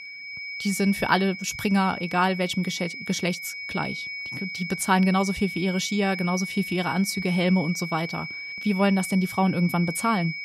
die sind für alle Springer, egal welchem Geschlecht, Geschlechts, gleich. Die, die bezahlen genauso viel für ihre Skier, genauso viel für ihre Anzüge, Helme und so weiter. Wie wollen das denn die Frauen irgendwann bezahlen,